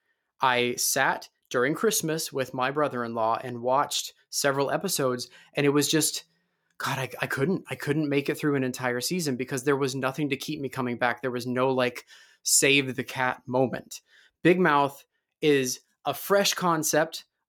i sat during christmas with my brother-in-law and watched several episodes and it was just god i, I couldn't i couldn't make it through an entire season because there was nothing to keep me coming back there was no like save the cat moment Big Mouth is a fresh concept.